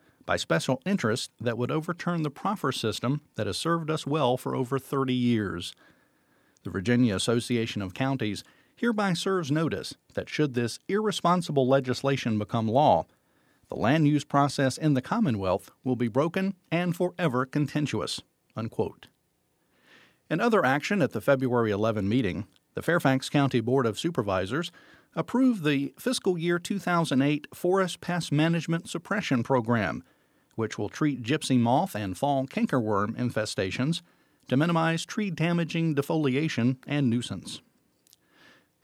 by special interests that would overturn the proffer system that has served us well for over 30 years. The Virginia Association of Counties hereby serves notice that should this irresponsible legislation become law, the land use process in the Commonwealth will be broken and forever contentious. Unquote. In other action at the February 11 meeting, the Fairfax County Board of Supervisors approved the Fiscal Year 2008 Forest Pest Management Suppression Program, which will treat gypsy moth and fall cankerworm infestations to minimize tree damaging defoliation and nuisance.